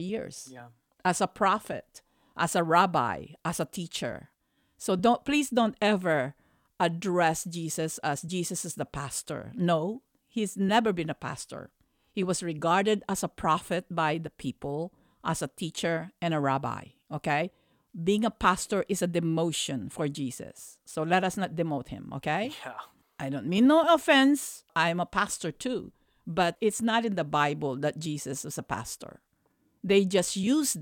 years. Yeah. As a prophet, as a rabbi, as a teacher. So don't please don't ever address Jesus as Jesus is the pastor. No, he's never been a pastor. He was regarded as a prophet by the people, as a teacher and a rabbi. Okay. Being a pastor is a demotion for Jesus. So let us not demote him. Okay. Yeah. I don't mean no offense. I'm a pastor too. But it's not in the Bible that Jesus is a pastor. They just use